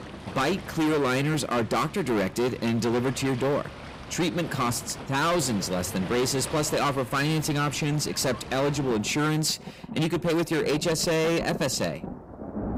Byte clear liners are doctor directed and delivered to your door. Treatment costs thousands less than braces, plus, they offer financing options, accept eligible insurance, and you could pay with your HSA, FSA.